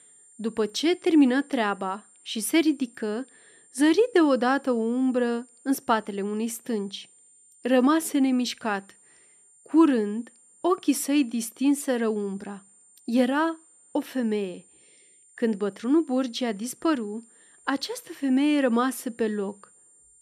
După ce termină treaba și se ridică, zări deodată o umbră în spatele unei stânci. Rămase nemișcat. Curând, ochii săi distinseră umbra. Era o femeie. Când bătrunul Burgi a dispărut, această femeie rămase pe loc,